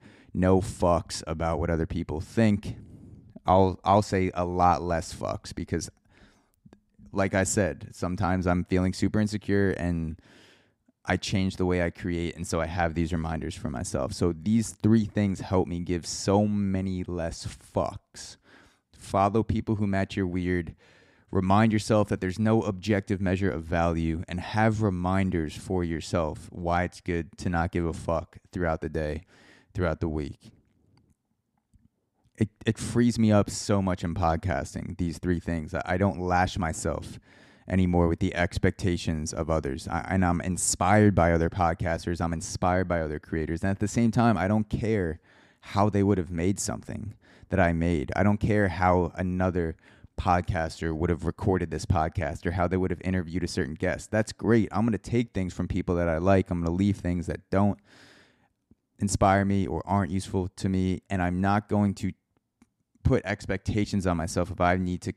no fucks about what other people think. I'll I'll say a lot less fucks because, like I said, sometimes I'm feeling super insecure and. I change the way I create. And so I have these reminders for myself. So these three things help me give so many less fucks. Follow people who match your weird. Remind yourself that there's no objective measure of value and have reminders for yourself why it's good to not give a fuck throughout the day, throughout the week. It, it frees me up so much in podcasting, these three things. I don't lash myself. Anymore with the expectations of others. I, and I'm inspired by other podcasters. I'm inspired by other creators. And at the same time, I don't care how they would have made something that I made. I don't care how another podcaster would have recorded this podcast or how they would have interviewed a certain guest. That's great. I'm going to take things from people that I like. I'm going to leave things that don't inspire me or aren't useful to me. And I'm not going to put expectations on myself if i need to